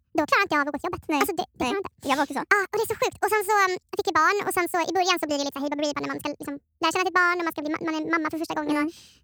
då klarar jag inte av att gå till jobbet. Nej. Alltså det det Nej. klarar jag inte. Jag var också så. Ja, ah, och det är så sjukt. Och Sen så fick vi barn och sen så, i början så blir det ju lite hej baberi, när man ska liksom lära känna sitt barn och man, ska bli ma- man är mamma för första gången. Mm. Och-